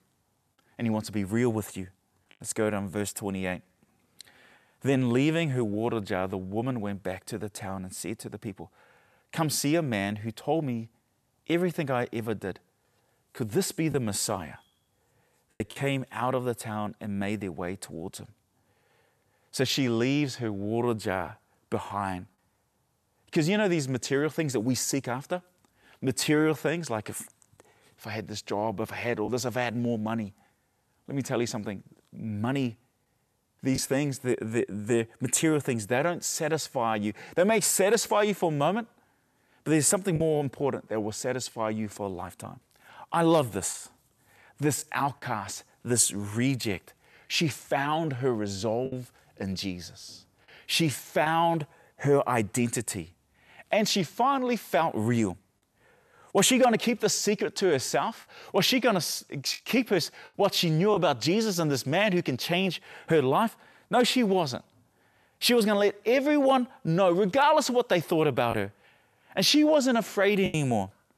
and he wants to be real with you. Let's go down verse twenty-eight. Then, leaving her water jar, the woman went back to the town and said to the people, "Come see a man who told me." Everything I ever did, could this be the Messiah? They came out of the town and made their way towards Him. So she leaves her water jar behind. Because you know, these material things that we seek after? Material things like if, if I had this job, if I had all this, I've had more money. Let me tell you something money, these things, the, the, the material things, they don't satisfy you. They may satisfy you for a moment but there's something more important that will satisfy you for a lifetime i love this this outcast this reject she found her resolve in jesus she found her identity and she finally felt real was she going to keep the secret to herself was she going to keep her, what she knew about jesus and this man who can change her life no she wasn't she was going to let everyone know regardless of what they thought about her and she wasn't afraid anymore.